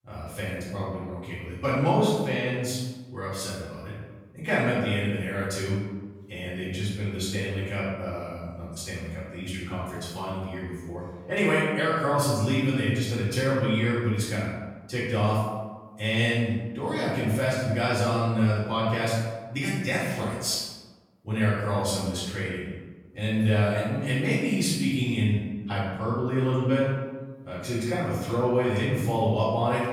uh, fans probably were okay with it, but most fans were upset about it. It kind of meant the end of an era too, and they'd just been to the Stanley Cup, uh, not the Stanley Cup, the Eastern Conference Final the year before. Anyway, Eric Carlson's leaving. They had just had a terrible year. Everybody's kind of ticked off, and Dorian confessed to the guys on uh, the podcast that they got death threats when Eric Carlson was traded, and uh, and and maybe he's speaking in hyperbole a little bit. Because uh, it was kind of a throwaway, and they didn't follow up on it.